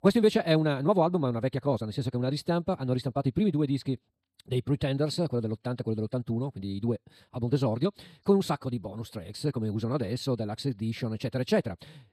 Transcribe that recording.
Questo invece è una, un nuovo album, ma è una vecchia cosa, nel senso che è una ristampa. Hanno ristampato i primi due dischi dei Pretenders, quello dell'80 e quello dell'81. Quindi, i due album d'esordio, con un sacco di bonus tracks come usano adesso, Deluxe Edition, eccetera, eccetera.